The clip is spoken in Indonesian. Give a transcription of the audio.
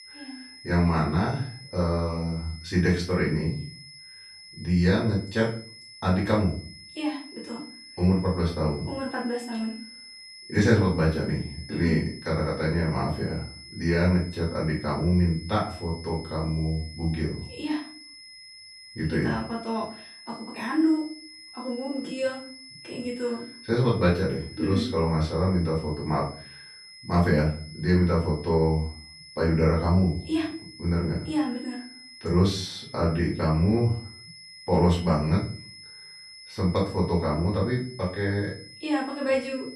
yeah. yang mana uh, si Dexter ini dia ngechat Adik kamu, iya betul. Umur 14 tahun. Umur 14 tahun. Ini saya sempat baca nih. Ini mm-hmm. kata-katanya maaf ya. Dia ngechat adik kamu minta foto kamu bugil. Iya. Gitu Kita ya. Minta foto. Aku pakai anduk. Aku bugil. Kayak gitu. Saya sempat baca deh. Terus mm-hmm. kalau nggak salah minta foto maaf. Maaf ya. Dia minta foto payudara kamu. Iya. Bener nggak? Iya bener. Terus adik kamu polos banget sempat foto kamu tapi pakai iya pakai baju